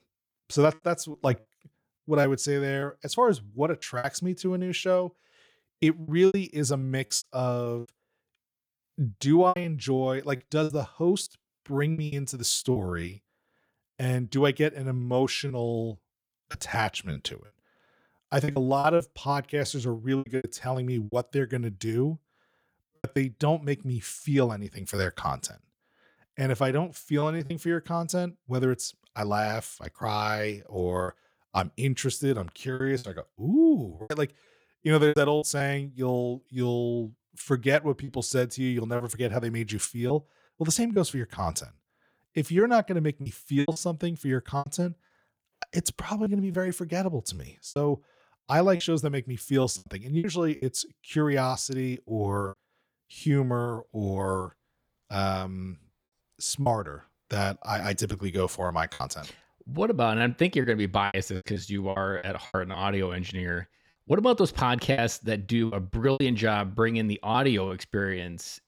so that's that's like what I would say there as far as what attracts me to a new show. It really is a mix of do I enjoy? Like, does the host bring me into the story? and do i get an emotional attachment to it i think a lot of podcasters are really good at telling me what they're going to do but they don't make me feel anything for their content and if i don't feel anything for your content whether it's i laugh i cry or i'm interested i'm curious i go ooh right like you know there's that old saying you'll you'll forget what people said to you you'll never forget how they made you feel well the same goes for your content if you're not gonna make me feel something for your content, it's probably gonna be very forgettable to me. So I like shows that make me feel something. And usually it's curiosity or humor or um, smarter that I, I typically go for in my content. What about, and I think you're gonna be biased this because you are at heart an audio engineer. What about those podcasts that do a brilliant job bringing the audio experience